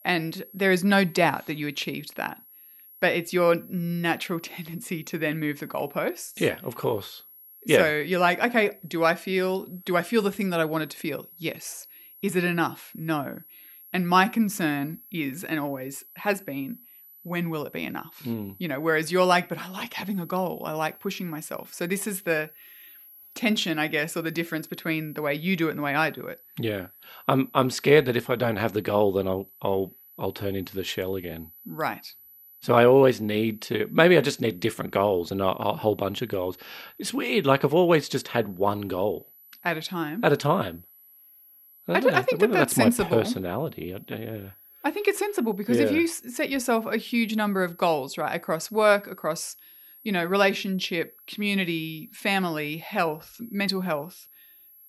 And there is no doubt that you achieved that. But it's your natural tendency to then move the goalposts. Yeah, of course. Yeah. So you're like, okay, do I feel do I feel the thing that I wanted to feel? Yes. Is it enough? No. And my concern is and always has been, when will it be enough? Mm. You know, whereas you're like, but I like having a goal. I like pushing myself. So this is the tension, I guess, or the difference between the way you do it and the way I do it. Yeah. I'm I'm scared that if I don't have the goal, then I'll I'll I'll turn into the shell again. Right. So, I always need to, maybe I just need different goals and not a whole bunch of goals. It's weird. Like, I've always just had one goal. At a time. At a time. I, I, know, do, I think that that's, that's sensible. my personality. I, yeah. I think it's sensible because yeah. if you set yourself a huge number of goals, right, across work, across, you know, relationship, community, family, health, mental health,